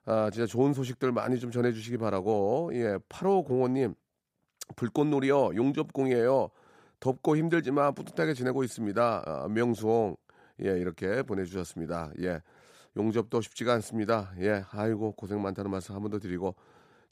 진짜 좋은 소식들 많이 좀 전해주시기 바라고. 예. 8호 공원님, 불꽃놀이요. 용접공이에요. 덥고 힘들지만 뿌듯하게 지내고 있습니다. 아, 명수홍. 예, 이렇게 보내주셨습니다. 예. 용접도 쉽지가 않습니다. 예. 아이고, 고생 많다는 말씀 한번더 드리고.